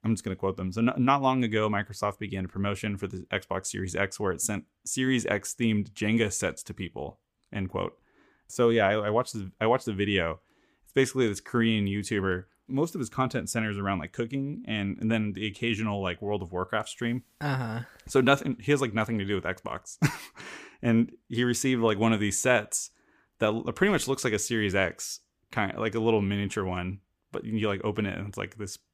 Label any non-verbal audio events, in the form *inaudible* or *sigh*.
I'm just gonna quote them. So not long ago, Microsoft began a promotion for the Xbox Series X where it sent Series X themed Jenga sets to people. End quote. So yeah, I, I watched the I watched the video. It's basically this Korean YouTuber. Most of his content centers around like cooking, and, and then the occasional like World of Warcraft stream. Uh huh. So nothing he has like nothing to do with Xbox, *laughs* and he received like one of these sets that pretty much looks like a Series X kind of like a little miniature one. But you like open it and it's like this